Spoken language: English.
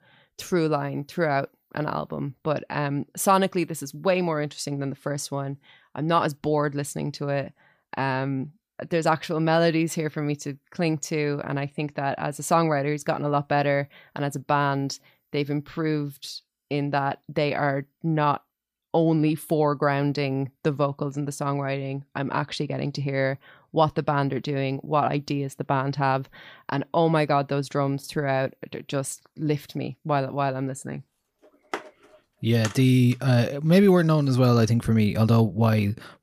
through line throughout an album but um, sonically this is way more interesting than the first one I'm not as bored listening to it um there's actual melodies here for me to cling to and i think that as a songwriter he's gotten a lot better and as a band they've improved in that they are not only foregrounding the vocals and the songwriting i'm actually getting to hear what the band are doing what ideas the band have and oh my god those drums throughout just lift me while while i'm listening yeah, the, uh, maybe we're known as well, I think, for me. Although, while,